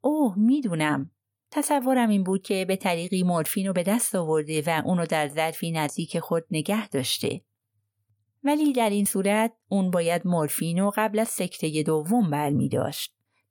اوه میدونم. تصورم این بود که به طریقی مورفین رو به دست آورده و اونو در ظرفی نزدیک خود نگه داشته. ولی در این صورت اون باید مورفین رو قبل از سکته دوم برمیداشت.